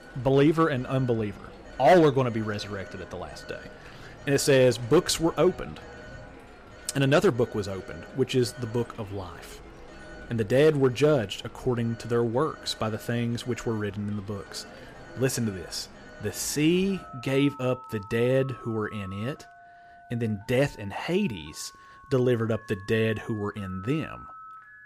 believer and unbeliever. All are going to be resurrected at the last day. And it says, Books were opened. And another book was opened, which is the book of life. And the dead were judged according to their works by the things which were written in the books. Listen to this the sea gave up the dead who were in it. And then death and Hades delivered up the dead who were in them.